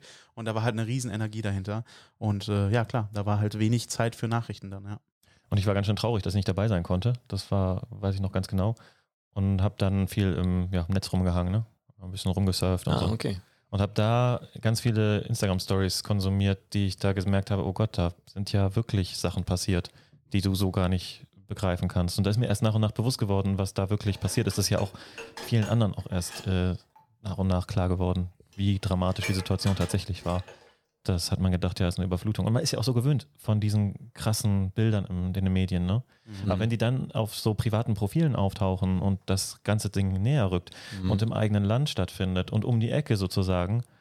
und da war halt eine riesen Energie dahinter und äh, ja, klar, da war halt wenig Zeit für Nachrichten dann, ja und ich war ganz schön traurig, dass ich nicht dabei sein konnte. Das war, weiß ich noch ganz genau, und habe dann viel im, ja, im Netz rumgehangen, ne? ein bisschen rumgesurft und ah, so. Okay. Und habe da ganz viele Instagram Stories konsumiert, die ich da gemerkt habe: Oh Gott, da sind ja wirklich Sachen passiert, die du so gar nicht begreifen kannst. Und da ist mir erst nach und nach bewusst geworden, was da wirklich passiert ist. Das ist ja auch vielen anderen auch erst äh, nach und nach klar geworden, wie dramatisch die Situation tatsächlich war. Das hat man gedacht, ja, es ist eine Überflutung. Und man ist ja auch so gewöhnt von diesen krassen Bildern in den Medien, ne? Mhm. Aber wenn die dann auf so privaten Profilen auftauchen und das ganze Ding näher rückt mhm. und im eigenen Land stattfindet und um die Ecke sozusagen.